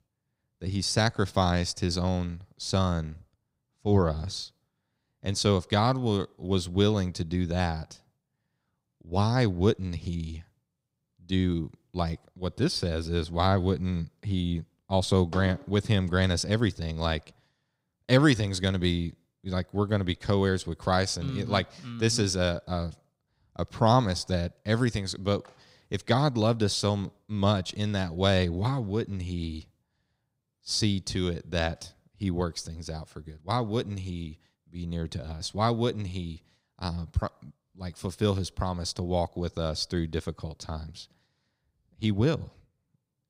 that he sacrificed his own son for us and so if god were, was willing to do that why wouldn't he do like what this says is why wouldn't he also grant with him grant us everything like Everything's going to be like we're going to be co heirs with Christ, and it, like mm-hmm. this is a, a a promise that everything's. But if God loved us so m- much in that way, why wouldn't He see to it that He works things out for good? Why wouldn't He be near to us? Why wouldn't He uh pro- like fulfill His promise to walk with us through difficult times? He will,